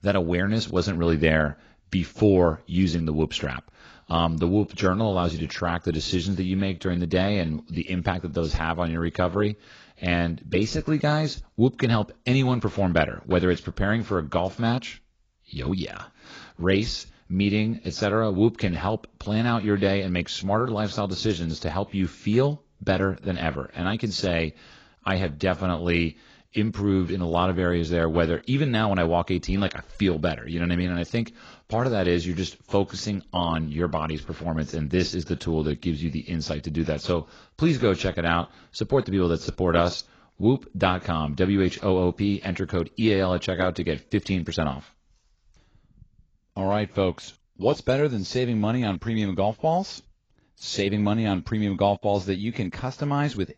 that awareness wasn't really there before using the whoop strap um, the whoop journal allows you to track the decisions that you make during the day and the impact that those have on your recovery and basically guys whoop can help anyone perform better whether it's preparing for a golf match yo yeah race meeting etc whoop can help plan out your day and make smarter lifestyle decisions to help you feel better than ever and i can say i have definitely Improved in a lot of areas there, whether even now when I walk 18, like I feel better, you know what I mean? And I think part of that is you're just focusing on your body's performance, and this is the tool that gives you the insight to do that. So please go check it out, support the people that support us. Whoop.com, W H O O P, enter code E A L at checkout to get 15% off. All right, folks, what's better than saving money on premium golf balls? Saving money on premium golf balls that you can customize with